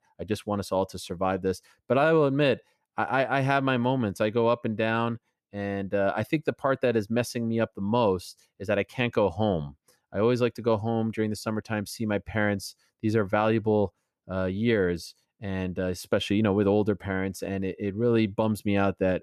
I just want us all to survive this. But I will admit, I, I have my moments. I go up and down, and uh, I think the part that is messing me up the most is that I can't go home. I always like to go home during the summertime see my parents. These are valuable uh, years and uh, especially you know with older parents and it, it really bums me out that